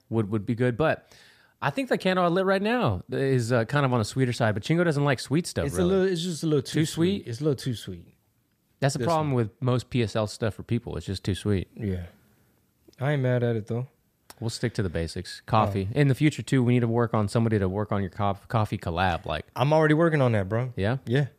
would, would be good. But I think the candle I lit right now is uh, kind of on the sweeter side. But Chingo doesn't like sweet stuff. It's really. a little, it's just a little too, too sweet. sweet. It's a little too sweet. That's the problem not... with most PSL stuff for people. It's just too sweet. Yeah, I ain't mad at it though. We'll stick to the basics. Coffee uh, in the future too. We need to work on somebody to work on your co- coffee collab. Like I'm already working on that, bro. Yeah, yeah.